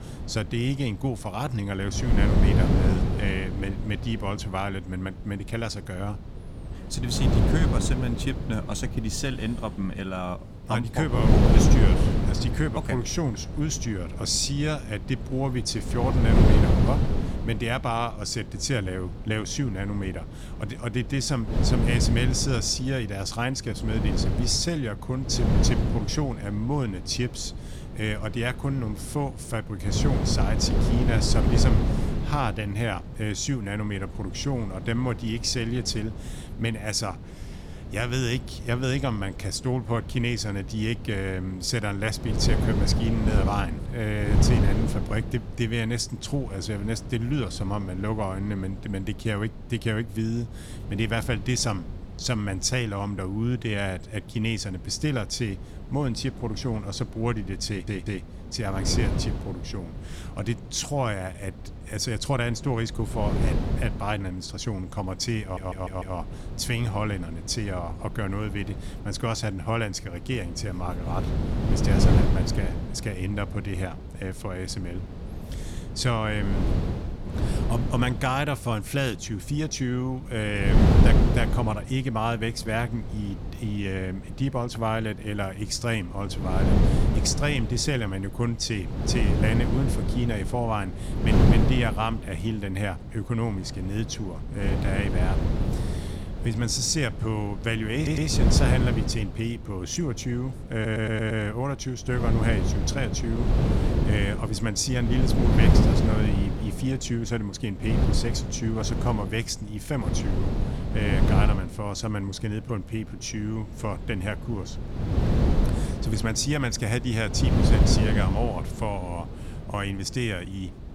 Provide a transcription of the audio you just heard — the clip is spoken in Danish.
så det er ikke en god forretning at lave 7 nanometer med øh, med, med Deep Violet, men, man, men det kan lade sig gøre så det vil sige de køber simpelthen chipene og så kan de selv ændre dem nej de køber udstyret altså, de køber okay. produktionsudstyret og siger at det bruger vi til 14 nanometer op men det er bare at sætte det til at lave, lave 7 nanometer. Og det, og det er det, som, som ASML sidder og siger i deres regnskabsmeddelelse. Vi sælger kun til, til produktion af modne chips. Og det er kun nogle få fabrikationssites i Kina, som ligesom har den her 7 nanometer produktion, og dem må de ikke sælge til. Men altså, jeg ved ikke. Jeg ved ikke om man kan stole på at kineserne, de ikke øh, sætter en lastbil til at køre maskinen ned ad vejen øh, til en anden fabrik. Det det vil jeg næsten tro. Altså jeg vil næsten det lyder som om man lukker øjnene, men det, men det kan jeg jo ikke. Det kan jeg jo ikke vide. Men det er i hvert fald det som, som man taler om derude, det er at at kineserne bestiller til mod en chipproduktion og så bruger de det til til avanceret chipproduktion. Og det tror jeg at Altså, jeg tror, der er en stor risiko for, at, at Biden-administrationen kommer til at tvinge hollænderne til at, at gøre noget ved det. Man skal også have den hollandske regering til at markere ret, hvis det er sådan, at man skal, skal ændre på det her for ASML. Så... Øhm og, og man guider for en flad 2024, øh, der, der kommer der ikke meget vækst, hverken i, i øh, deep ultraviolet eller ekstrem ultraviolet. Ekstrem, det sælger man jo kun til, til lande uden for Kina i forvejen, men, men det er ramt af hele den her økonomiske nedtur, øh, der er i verden. Hvis man så ser på valuation, så handler vi til en p på 27, 28 stykker, og nu her i 2023. Og hvis man siger en lille smule vækst og sådan noget i 24, så er det måske en p på 26, og så kommer væksten i 25, guider man for, så er man måske nede på en p på 20 for den her kurs. Så hvis man siger, at man skal have de her 10 cirka om året for at investere i